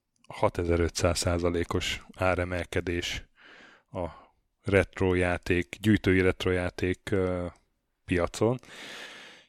6500 os áremelkedés a retro játék, gyűjtői retro játék ö, piacon.